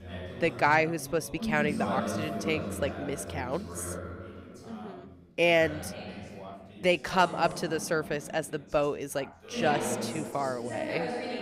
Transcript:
the guy who's supposed to be counting the oxygen tanks like miscounts, mm-hmm. and they come up to the surface as the boat is like just too far away.